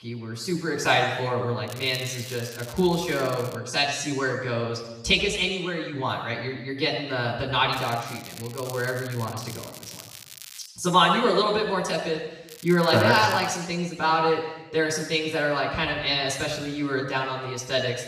We we're super excited for it. We we're like, man, this is just a cool show. We're excited to see where it goes. Take us anywhere you want, right? You're, you're getting the the naughty dog treatment. We'll go wherever you want us to go on this one. Savon, you were a little bit more tepid. You were like, ah, I like some things about it. There are some things that are like kind of, eh, especially you were down on the aesthetics.